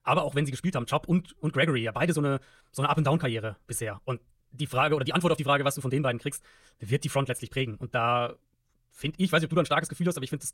aber auch wenn sie gespielt haben, Chubb und, und Gregory, ja, beide so eine, so eine Up-and-Down-Karriere bisher. Und die Frage oder die Antwort auf die Frage, was du von den beiden kriegst, wird die Front letztlich prägen. Und da finde ich, ich weiß nicht, ob du da ein starkes Gefühl hast, aber ich finde, das